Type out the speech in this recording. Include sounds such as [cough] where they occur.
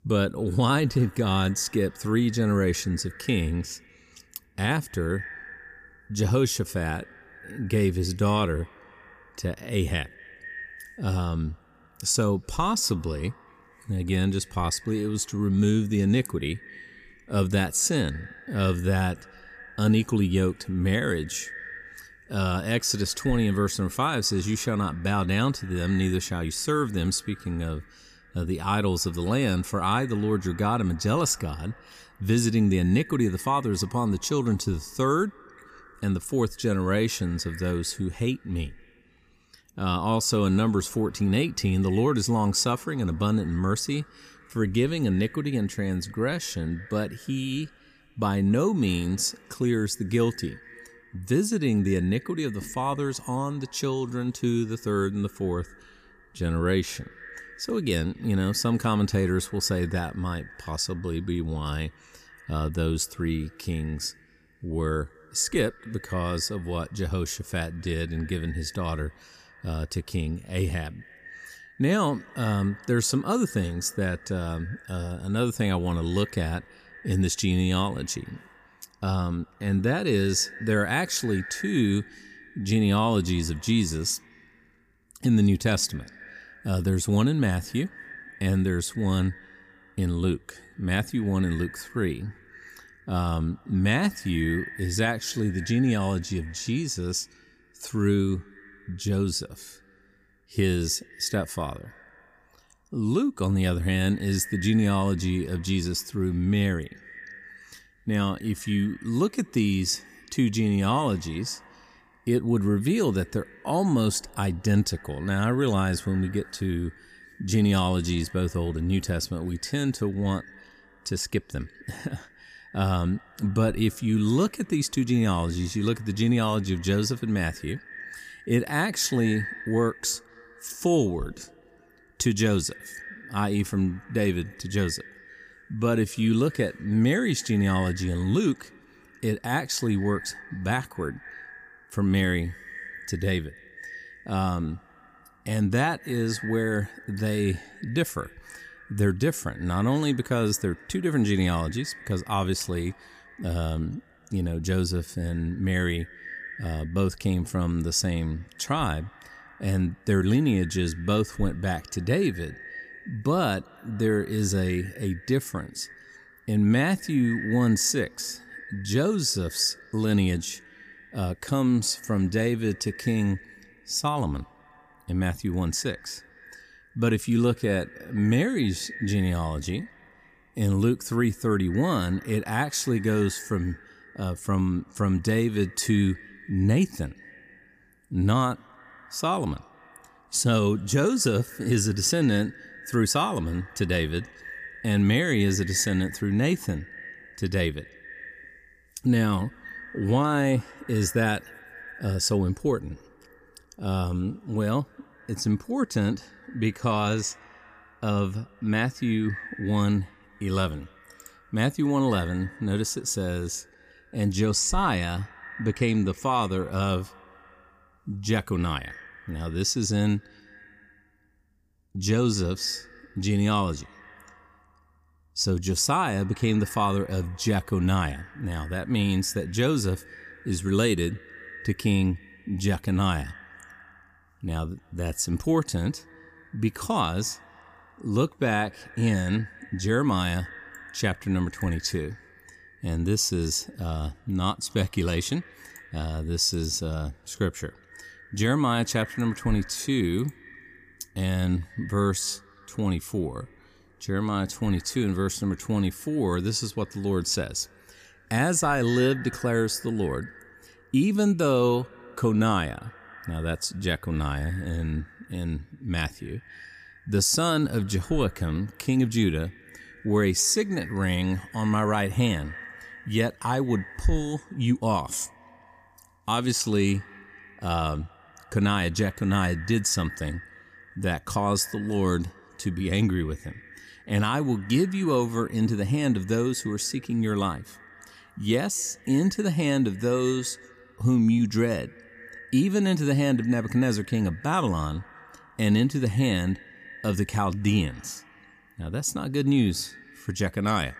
but why did God skip three generations of kings after Jehoshaphat gave his daughter to Ahab? Um, so, possibly, again, just possibly, it was to remove the iniquity of that sin, of that unequally yoked marriage. Uh, Exodus 20 and verse number five says, "You shall not bow down to them, neither shall you serve them." Speaking of uh, the idols of the land, for I, the Lord your God, am a jealous God, visiting the iniquity of the fathers upon the children to the third and the fourth generations of those who hate me. Uh, also in Numbers 14:18, the Lord is long-suffering and abundant in mercy, forgiving iniquity and transgression, but He by no means clears the guilty. Visiting the iniquity of the fathers on the children to the third and the fourth generation. So, again, you know, some commentators will say that might possibly be why uh, those three kings were skipped because of what Jehoshaphat did and given his daughter uh, to King Ahab. Now, um, there's some other things that um, uh, another thing I want to look at in this genealogy. Um, and that is, there are actually two genealogies of Jesus in the New Testament. Uh, there's one in Matthew, and there's one in Luke. Matthew 1 and Luke 3. Um, Matthew is actually the genealogy of Jesus through Joseph, his stepfather. Luke, on the other hand, is the genealogy of Jesus through Mary. Now, if you look at these two genealogies, it would reveal that they're almost identical. Now, I realize when we get to genealogies, both Old and New Testament, we tend to want to skip them. [laughs] um, but if you look at these two genealogies, you look at the genealogy of Joseph and Matthew, it actually works forward to Joseph, i.e., from David to Joseph. But if you look at Mary's genealogy in Luke, it actually works backward from Mary to David. Um, and that is where they differ. They're different, not only because they're two different genealogies, because obviously, um, you know, Joseph and Mary uh, both came from the same tribe, and their lineages both went back to David but there is a, a difference. in matthew 1.6, joseph's lineage uh, comes from david to king solomon. in matthew 1.6. but if you look at mary's genealogy, in luke 3.31, it actually goes from, uh, from, from david to nathan, not solomon. so joseph is a descendant through Solomon to David, and Mary is a descendant through Nathan to David. Now, why is that uh, so important? Um, well, it's important because of Matthew one eleven. Matthew one eleven. notice it says, and Josiah became the father of Jeconiah. Now, this is in Joseph's genealogy. So Josiah became the father of Jeconiah. Now that means that Joseph is related to King Jeconiah. Now that's important because look back in Jeremiah chapter number 22. And this is uh, not speculation, uh, this is uh, scripture. Jeremiah chapter number 22. And verse 24, Jeremiah 22, and verse number 24, this is what the Lord says As I live, declares the Lord, even though Coniah, now that's Jeconiah in, in Matthew, the son of Jehoiakim, king of Judah, were a signet ring on my right hand, yet I would pull you off. Obviously, uh, Coniah, Jeconiah did something. That caused the Lord to be angry with him. And I will give you over into the hand of those who are seeking your life. Yes, into the hand of those whom you dread, even into the hand of Nebuchadnezzar, king of Babylon, and into the hand of the Chaldeans. Now that's not good news for Jeconiah.